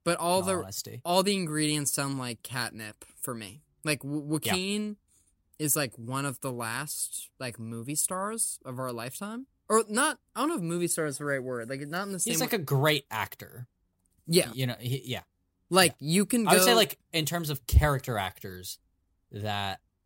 but all the honesty. all the ingredients sound like catnip for me. Like Joaquin yeah. is like one of the last like movie stars of our lifetime. Or not? I don't know if "movie star" is the right word. Like, not in the same. He's way. like a great actor. Yeah, you know, he, yeah. Like yeah. you can. Go... I would say, like in terms of character actors, that